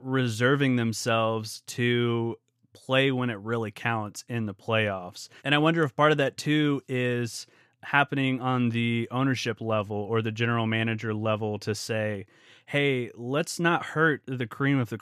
reserving themselves to play when it really counts in the playoffs. And I wonder if part of that too is. Happening on the ownership level or the general manager level to say, "Hey, let's not hurt the cream of the